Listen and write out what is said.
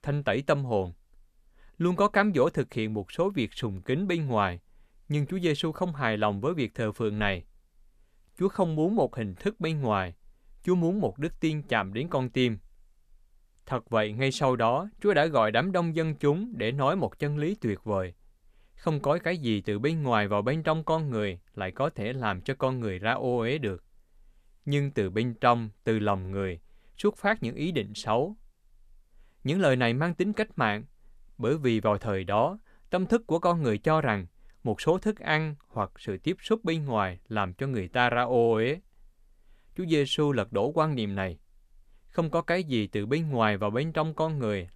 thanh tẩy tâm hồn luôn có cám dỗ thực hiện một số việc sùng kính bên ngoài nhưng Chúa Giêsu không hài lòng với việc thờ phượng này. Chúa không muốn một hình thức bên ngoài, Chúa muốn một đức tin chạm đến con tim. Thật vậy, ngay sau đó, Chúa đã gọi đám đông dân chúng để nói một chân lý tuyệt vời: Không có cái gì từ bên ngoài vào bên trong con người lại có thể làm cho con người ra ô uế được, nhưng từ bên trong, từ lòng người, xuất phát những ý định xấu. Những lời này mang tính cách mạng, bởi vì vào thời đó, tâm thức của con người cho rằng một số thức ăn hoặc sự tiếp xúc bên ngoài làm cho người ta ra ô uế. Chúa Giêsu lật đổ quan niệm này. Không có cái gì từ bên ngoài vào bên trong con người